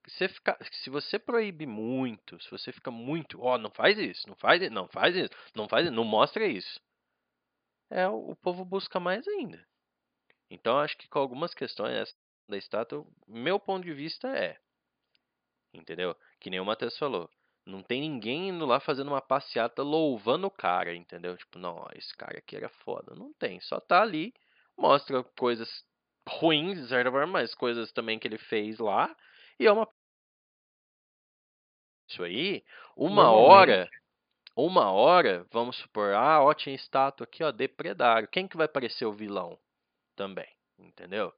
se, fica, se você proíbe muito, se você fica muito, ó, oh, não, não faz isso, não faz isso, não faz isso, não mostra isso. É, o povo busca mais ainda. Então, acho que com algumas questões, essa questão da estátua, meu ponto de vista é. Entendeu? Que nem o Matheus falou. Não tem ninguém indo lá fazendo uma passeata louvando o cara, entendeu? Tipo, não, ó, esse cara aqui era foda. Não tem. Só tá ali, mostra coisas... Ruins, mais coisas também que ele fez lá, e é uma parte isso aí, uma hora, uma hora, vamos supor, ah, ó, tinha estátua aqui, ó, depredário, quem que vai parecer o vilão também, entendeu?